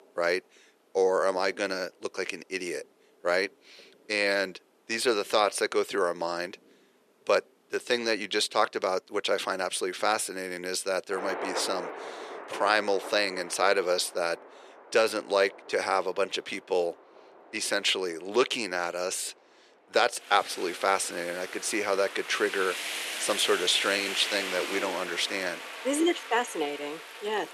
right? Or am I going to look like an idiot, right? And these are the thoughts that go through our mind, but the thing that you just talked about which i find absolutely fascinating is that there might be some primal thing inside of us that doesn't like to have a bunch of people essentially looking at us that's absolutely fascinating i could see how that could trigger some sort of strange thing that we don't understand isn't it fascinating yes